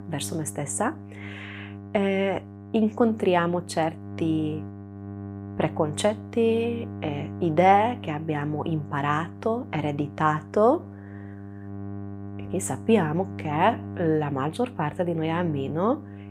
verso me stessa. E incontriamo certi preconcetti, e idee che abbiamo imparato, ereditato, e sappiamo che la maggior parte di noi, almeno,